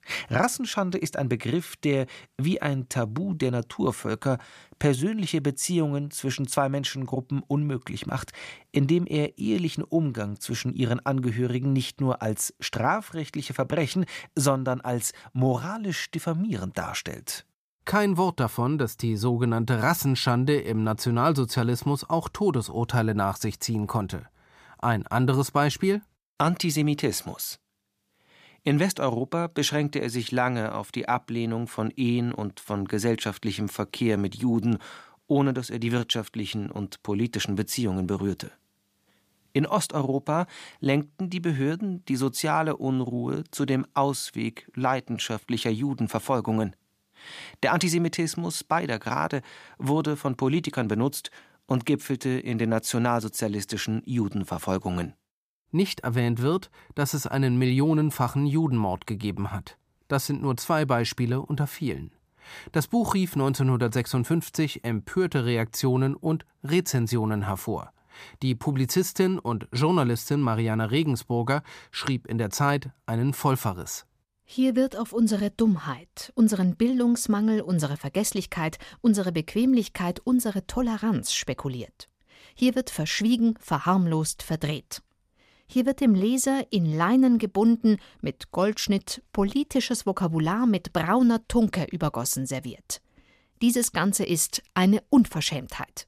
Rassenschande ist ein Begriff, der, wie ein Tabu der Naturvölker, persönliche Beziehungen zwischen zwei Menschengruppen unmöglich macht, indem er ehelichen Umgang zwischen ihren Angehörigen nicht nur als strafrechtliche Verbrechen, sondern als moralisch diffamierend darstellt. Kein Wort davon, dass die sogenannte Rassenschande im Nationalsozialismus auch Todesurteile nach sich ziehen konnte. Ein anderes Beispiel? Antisemitismus. In Westeuropa beschränkte er sich lange auf die Ablehnung von Ehen und von gesellschaftlichem Verkehr mit Juden, ohne dass er die wirtschaftlichen und politischen Beziehungen berührte. In Osteuropa lenkten die Behörden die soziale Unruhe zu dem Ausweg leidenschaftlicher Judenverfolgungen. Der Antisemitismus beider Grade wurde von Politikern benutzt und gipfelte in den nationalsozialistischen Judenverfolgungen. Nicht erwähnt wird, dass es einen millionenfachen Judenmord gegeben hat. Das sind nur zwei Beispiele unter vielen. Das Buch rief 1956 empörte Reaktionen und Rezensionen hervor. Die Publizistin und Journalistin Mariana Regensburger schrieb in der Zeit einen Vollverriss. Hier wird auf unsere Dummheit, unseren Bildungsmangel, unsere Vergesslichkeit, unsere Bequemlichkeit, unsere Toleranz spekuliert. Hier wird verschwiegen, verharmlost, verdreht. Hier wird dem Leser in Leinen gebunden mit Goldschnitt politisches Vokabular mit brauner Tunke übergossen serviert. Dieses Ganze ist eine Unverschämtheit.